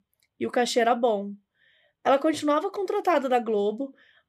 e o cachê era bom. Ela continuava contratada da Globo,